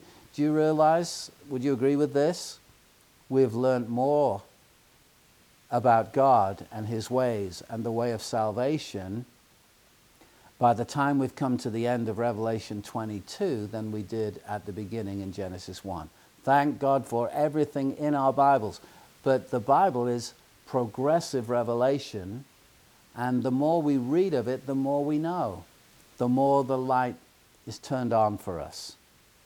Do you realize? Would you agree with this? We've learned more about God and his ways and the way of salvation by the time we've come to the end of Revelation 22 than we did at the beginning in Genesis 1. Thank God for everything in our Bibles. But the Bible is progressive revelation and the more we read of it the more we know the more the light is turned on for us